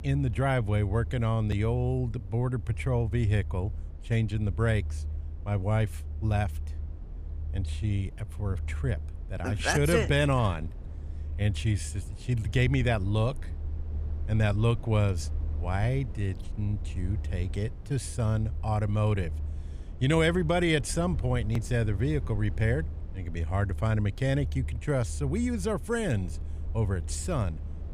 in the driveway working on the old Border Patrol vehicle, changing the brakes, my wife left and she for a trip that I should have been on. And she she gave me that look, and that look was why didn't you take it to Sun Automotive? You know, everybody at some point needs to have their vehicle repaired it can be hard to find a mechanic you can trust. so we use our friends over at sun